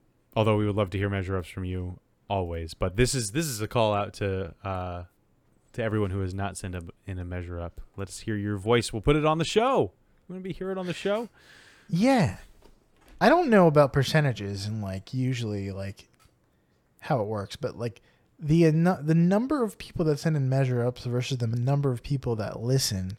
although we would love to hear measure ups from you always, but this is this is a call out to uh, to everyone who has not sent a, in a measure up. Let's hear your voice. We'll put it on the show. Going to be hear it on the show. Yeah, I don't know about percentages and like usually like how it works, but like the uh, no, the number of people that send in measure ups versus the number of people that listen